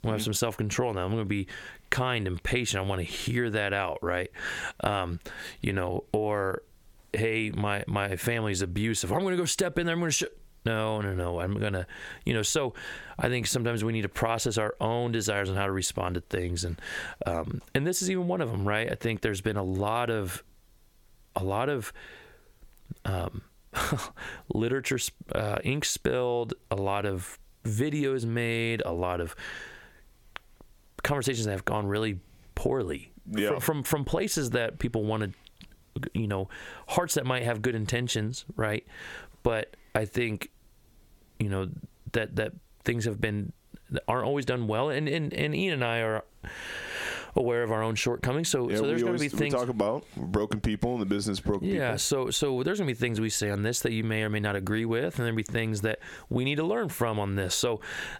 have mm-hmm. some self control now. I'm gonna be kind and patient. I want to hear that out, right? Um, you know, or hey, my, my family's abusive. I'm gonna go step in there. I'm gonna sh- no no, no, I'm gonna, you know, so I think sometimes we need to process our own desires on how to respond to things and um, and this is even one of them, right? I think there's been a lot of a lot of um, literature uh, ink spilled, a lot of videos made, a lot of conversations that have gone really poorly yeah. from, from from places that people want to you know, Hearts that might have good intentions, right? But I think, you know, that that things have been aren't always done well. And, and, and Ian and I are aware of our own shortcomings. So yeah, so there's going to be things. We talk about broken people and the business. broken yeah, people. Yeah. So so there's going to be things we say on this that you may or may not agree with, and there'll be things that we need to learn from on this. So uh,